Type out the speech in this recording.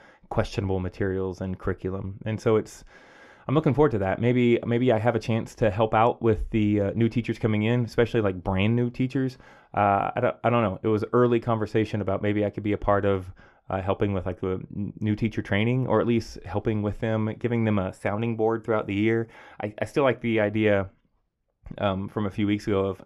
questionable materials and curriculum and so it's i'm looking forward to that maybe maybe i have a chance to help out with the uh, new teachers coming in especially like brand new teachers uh, I, don't, I don't know it was early conversation about maybe i could be a part of uh, helping with like the new teacher training or at least helping with them giving them a sounding board throughout the year i, I still like the idea um, from a few weeks ago of,